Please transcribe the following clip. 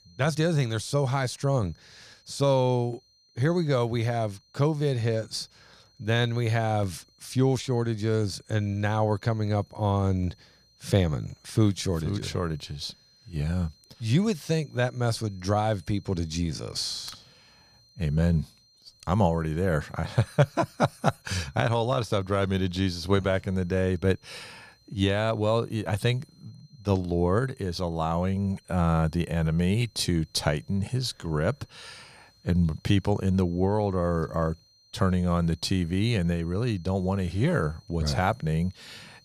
That's the other thing. They're so high strung. So here we go. We have COVID hits, then we have fuel shortages, and now we're coming up on famine, food shortages. Food shortages. Yeah. You would think that mess would drive people to Jesus. Amen. I'm already there. I had a whole lot of stuff drive me to Jesus way back in the day, but yeah, well, I think the Lord is allowing uh, the enemy to tighten his grip, and people in the world are, are turning on the TV and they really don't want to hear what's right. happening,